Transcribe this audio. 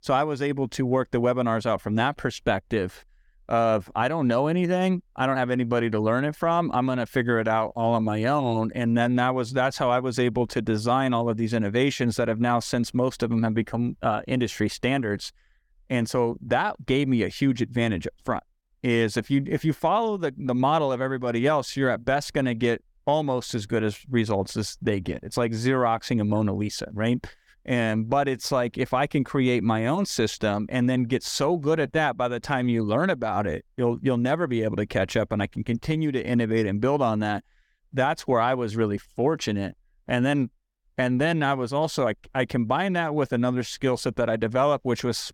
so i was able to work the webinars out from that perspective of i don't know anything i don't have anybody to learn it from i'm going to figure it out all on my own and then that was that's how i was able to design all of these innovations that have now since most of them have become uh, industry standards and so that gave me a huge advantage up front is if you if you follow the the model of everybody else you're at best going to get almost as good as results as they get it's like xeroxing a mona lisa right and but it's like if i can create my own system and then get so good at that by the time you learn about it you'll you'll never be able to catch up and i can continue to innovate and build on that that's where i was really fortunate and then and then I was also I, I combined that with another skill set that I developed, which was